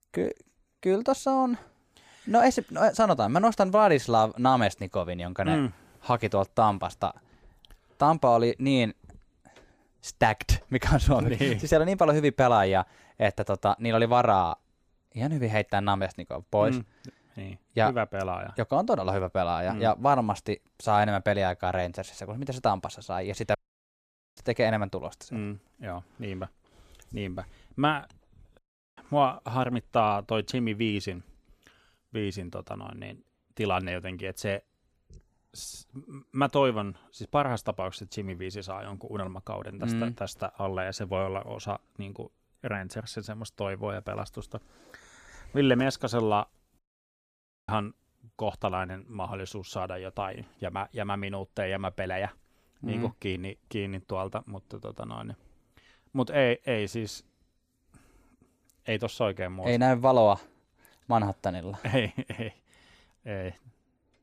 ky, kyllä tuossa on, no, ei se, no sanotaan, mä nostan Vladislav Namestnikovin, jonka ne mm. haki tuolta Tampasta, Tampa oli niin stacked, mikä on suomalainen, niin. siis siellä oli niin paljon hyviä pelaajia, että tota, niillä oli varaa ihan hyvin heittää Namestnikov pois, mm. Niin. Ja, hyvä pelaaja. Joka on todella hyvä pelaaja mm. ja varmasti saa enemmän peliaikaa Rangersissa, kuin mitä se Tampassa sai ja sitä toivottavasti tekee enemmän tulosta. Mm. Joo, niinpä. niinpä. Mä, äh, mua harmittaa toi Jimmy V'sin, V'sin, tota noin, niin, tilanne jotenkin, että se s, mä toivon siis parhaassa tapauksessa, että Jimmy Weasin saa jonkun unelmakauden tästä, mm. tästä alle ja se voi olla osa niin Rangersin semmoista toivoa ja pelastusta. Ville Mieskasella ihan kohtalainen mahdollisuus saada jotain jämäminuutteja, jämä minuutteja ja jämä mm. pelejä mm-hmm. niin kiinni, kiinni, tuolta, mutta tota noin, niin. Mut ei, ei siis, ei tossa oikein muuta. Ei näy valoa Manhattanilla. Ei, ei,